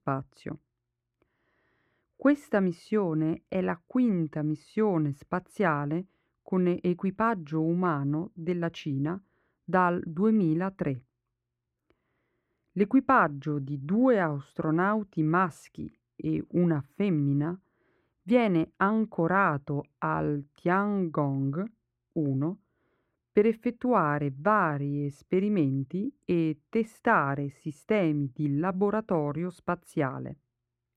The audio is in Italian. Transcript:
Questa missione è la quinta missione spaziale con equipaggio umano della Cina dal 2003. L'equipaggio di due astronauti maschi e una femmina viene ancorato al Tiangong 1. Per effettuare vari esperimenti e testare sistemi di laboratorio spaziale.